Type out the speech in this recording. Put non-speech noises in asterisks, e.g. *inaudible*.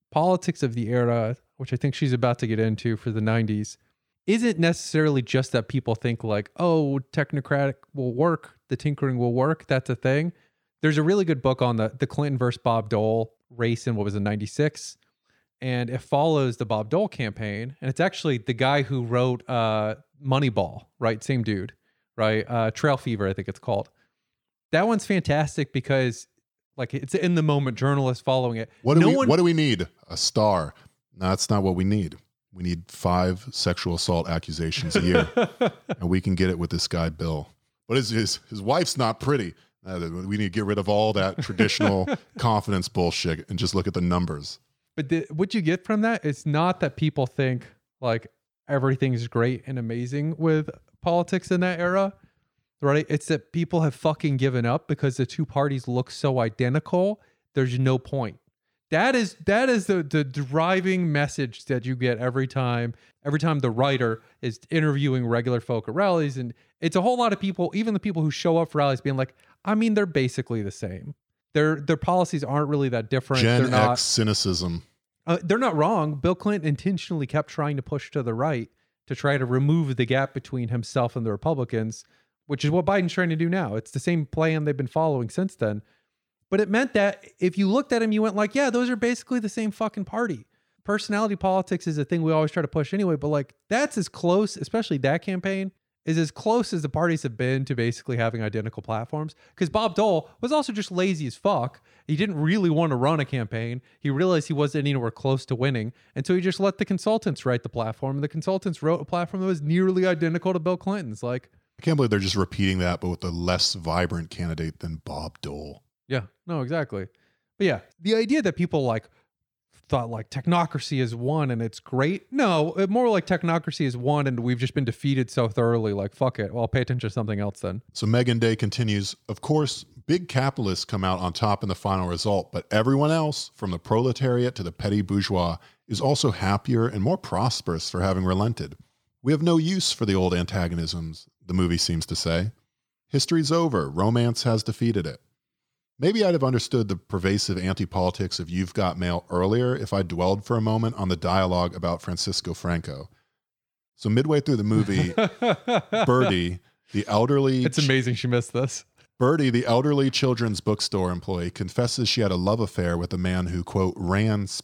politics of the era, which I think she's about to get into for the 90s, isn't necessarily just that people think like, oh, technocratic will work. The tinkering will work. That's a thing. There's a really good book on the, the Clinton versus Bob Dole race in what was in 96. And it follows the Bob Dole campaign. And it's actually the guy who wrote uh, Moneyball, right? Same dude, right? Uh, Trail Fever, I think it's called. That one's fantastic because, like, it's in the moment. Journalists following it. What, no do, we, one, what do we? need? A star? No, that's not what we need. We need five sexual assault accusations a year, *laughs* and we can get it with this guy Bill. But his his, his wife's not pretty. Uh, we need to get rid of all that traditional *laughs* confidence bullshit and just look at the numbers. But what you get from that, it's not that people think like everything's great and amazing with politics in that era right it's that people have fucking given up because the two parties look so identical there's no point that is that is the, the driving message that you get every time every time the writer is interviewing regular folk at rallies and it's a whole lot of people even the people who show up for rallies being like i mean they're basically the same their their policies aren't really that different Gen they're not X cynicism uh, they're not wrong bill clinton intentionally kept trying to push to the right to try to remove the gap between himself and the republicans which is what Biden's trying to do now. It's the same plan they've been following since then. But it meant that if you looked at him, you went like, yeah, those are basically the same fucking party. Personality politics is a thing we always try to push anyway. But like, that's as close, especially that campaign, is as close as the parties have been to basically having identical platforms. Cause Bob Dole was also just lazy as fuck. He didn't really want to run a campaign. He realized he wasn't anywhere close to winning. And so he just let the consultants write the platform. And the consultants wrote a platform that was nearly identical to Bill Clinton's. Like, i can't believe they're just repeating that but with a less vibrant candidate than bob dole yeah no exactly but yeah the idea that people like thought like technocracy is one and it's great no it more like technocracy is one and we've just been defeated so thoroughly like fuck it well, i'll pay attention to something else then so megan day continues of course big capitalists come out on top in the final result but everyone else from the proletariat to the petty bourgeois is also happier and more prosperous for having relented we have no use for the old antagonisms the movie seems to say. History's over. Romance has defeated it. Maybe I'd have understood the pervasive anti politics of You've Got Mail earlier if I dwelled for a moment on the dialogue about Francisco Franco. So midway through the movie, *laughs* Bertie, the elderly. It's ch- amazing she missed this. Bertie, the elderly children's bookstore employee, confesses she had a love affair with a man who, quote, ran